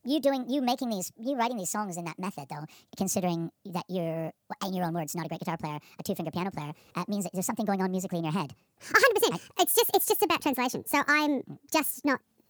you're you doing you making these you writing these songs in that method though, considering. That you're in your own words, not a great guitar player, a two finger piano player, uh, means that there's something going on musically in your head. hundred percent. I- it's just it's just about translation. So I'm just not.